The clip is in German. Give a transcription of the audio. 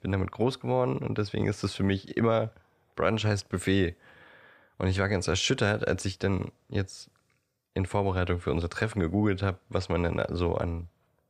bin damit groß geworden und deswegen ist es für mich immer, Brunch heißt Buffet. Und ich war ganz erschüttert, als ich dann jetzt in Vorbereitung für unser Treffen gegoogelt habe, was man denn so an